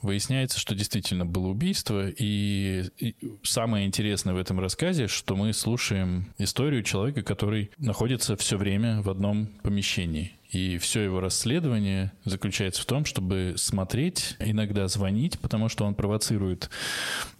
Выясняется, что действительно было убийство. И самое интересное в этом рассказе, что мы слушаем историю человека, который находится все время в одном помещении. И все его расследование заключается в том, чтобы смотреть, иногда звонить, потому что он провоцирует